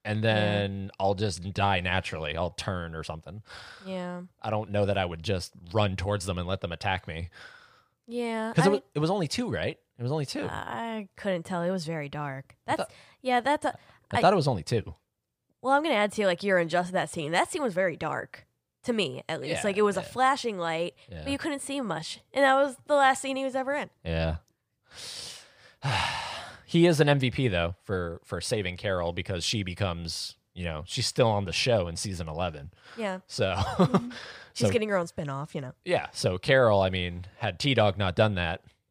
and then yeah. i'll just die naturally i'll turn or something yeah i don't know that i would just run towards them and let them attack me yeah because it, it was only two right it was only two i couldn't tell it was very dark that's thought, yeah that's a, I, I thought it was only two well i'm gonna add to you like you're in just that scene that scene was very dark to me at least yeah, like it was yeah. a flashing light yeah. but you couldn't see much and that was the last scene he was ever in yeah He is an MVP though for for saving Carol because she becomes, you know, she's still on the show in season 11. Yeah. So mm-hmm. she's so, getting her own spin-off, you know. Yeah, so Carol, I mean, had T-Dog not done that.